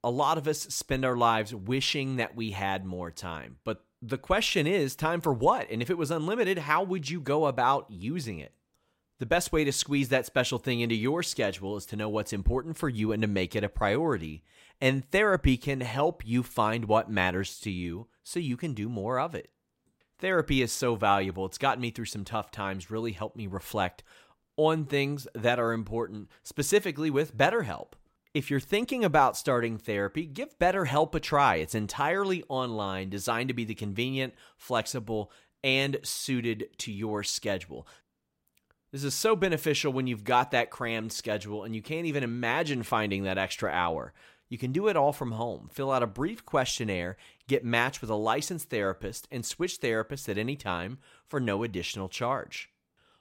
A lot of us spend our lives wishing that we had more time. But the question is time for what? And if it was unlimited, how would you go about using it? The best way to squeeze that special thing into your schedule is to know what's important for you and to make it a priority. And therapy can help you find what matters to you so you can do more of it. Therapy is so valuable. It's gotten me through some tough times, really helped me reflect on things that are important, specifically with BetterHelp. If you're thinking about starting therapy, give BetterHelp a try. It's entirely online, designed to be the convenient, flexible, and suited to your schedule. This is so beneficial when you've got that crammed schedule and you can't even imagine finding that extra hour. You can do it all from home. Fill out a brief questionnaire, get matched with a licensed therapist, and switch therapists at any time for no additional charge.